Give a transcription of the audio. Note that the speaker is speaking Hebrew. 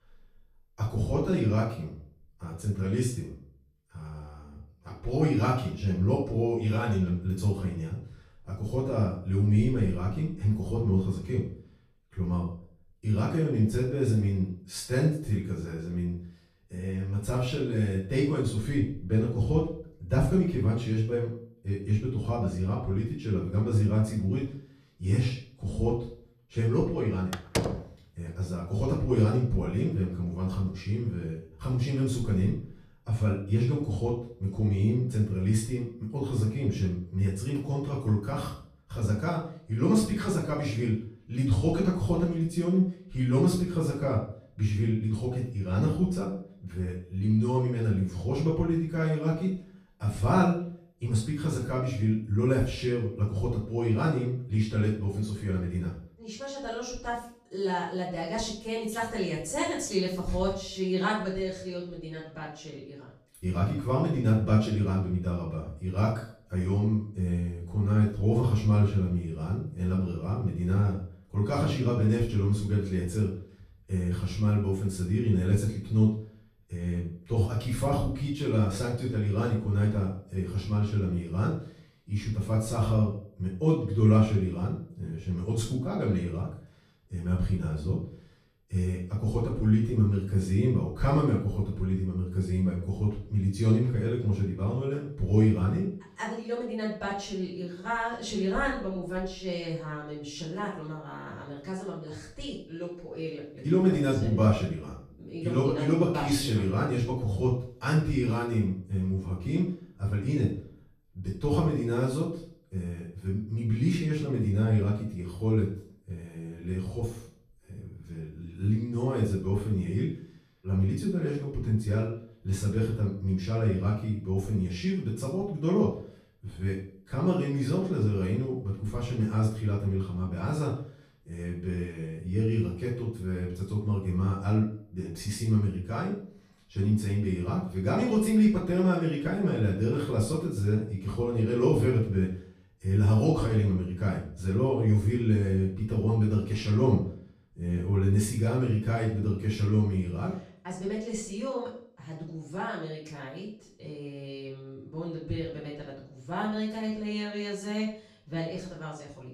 הכוחות העיראקים, הצנטרליסטים, הפרו-עיראקים, שהם לא פרו-איראנים לצורך העניין, הכוחות הלאומיים העיראקים הם כוחות מאוד חזקים. כלומר, עיראק היום נמצאת באיזה מין stand-tile כזה, איזה מין אה, מצב של תיקו אה, סופי בין הכוחות, דווקא מכיוון שיש בהם, אה, יש בתוכה, בזירה הפוליטית שלה וגם בזירה הציבורית, יש כוחות שהם לא פרו-איראנים. אז הכוחות הפרו-איראנים פועלים, והם כמובן חמושים ומסוכנים, אבל יש גם כוחות מקומיים, צנטרליסטיים, מאוד חזקים, שמייצרים קונטרה כל כך חזקה. היא לא מספיק חזקה בשביל לדחוק את הכוחות המיליציוניים, היא לא מספיק חזקה בשביל לדחוק את איראן החוצה ולמנוע ממנה לבחוש בפוליטיקה העיראקית, אבל היא מספיק חזקה בשביל לא לאפשר לכוחות הפרו-איראנים להשתלט באופן סופי על המדינה. נשמע שאתה לא שותף לדאגה שכן הצלחת לייצר אצלי לפחות, שעיראק בדרך להיות מדינת בת של איראן. עיראק היא כבר מדינת בת של איראן במידה רבה. עיראק היום אה, קונה את רוב החשמל שלה מאיראן, אין לה ברירה. מדינה כל כך עשירה בנפט שלא מסוגלת לייצר אה, חשמל באופן סדיר, היא נאלצת לקנות אה, תוך עקיפה חוקית של הסנקציות על איראן, היא קונה את החשמל שלה מאיראן. היא שותפת סחר... מאוד גדולה של איראן, שמאוד זקוקה גם לעיראק, מהבחינה הזאת. הכוחות הפוליטיים המרכזיים בה, או כמה מהכוחות הפוליטיים המרכזיים בה, הם כוחות מיליציונים כאלה, כמו שדיברנו עליהם, פרו-איראנים. אבל היא לא מדינת בת של, איר... של איראן, במובן שהממשלה, כלומר, המרכז הממלכתי לא פועל היא לא מדינת בובה זה... של איראן. היא, היא לא, לא בכיס ב... של, של איראן, יש בה כוחות אנטי-איראנים מובהקים, אבל הנה, בתוך המדינה הזאת, ומבלי שיש למדינה העיראקית יכולת אה, לאכוף אה, ולמנוע את זה באופן יעיל, למיליציות האלה יש גם פוטנציאל לסבך את הממשל העיראקי באופן ישיר, בצרות גדולות. וכמה רמיזות לזה ראינו בתקופה שמאז תחילת המלחמה בעזה, אה, בירי רקטות ופצצות מרגמה על בסיסים אמריקאים שנמצאים בעיראק, וגם אם רוצים להיפטר מהאמריקאים האלה, הדרך לעשות את זה היא ככל הנראה לא עוברת ב... להרוג חיילים אמריקאים. זה לא יוביל לפתרון בדרכי שלום, או לנסיגה אמריקאית בדרכי שלום מעיראק. אז באמת לסיום, התגובה האמריקאית, בואו נדבר באמת על התגובה האמריקאית לירי הזה, ועל איך הדבר הזה יכול